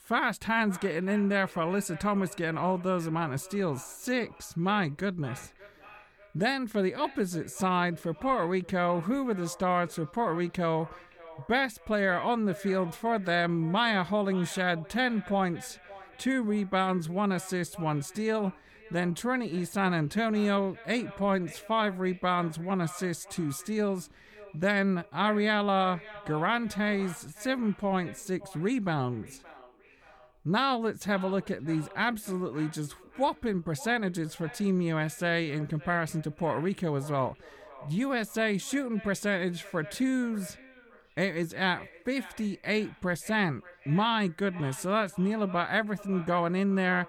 fast hands getting in there for Alyssa Thomas, getting all those amount of steals. Six, my goodness. Then for the opposite side, for Puerto Rico, who were the stars for Puerto Rico? Best player on the field for them, Maya Hollingshed, 10 points, 2 rebounds, 1 assist, 1 steal. Then Trinity San Antonio, 8 points, 5 rebounds, 1 assist, 2 steals. Then Ariella Garantes, 7.6 rebounds. Now let's have a look at these absolutely just whopping percentages for Team USA in comparison to Puerto Rico as well. USA shooting percentage for twos. It is at fifty-eight percent. My goodness. So that's nearly about everything going in there.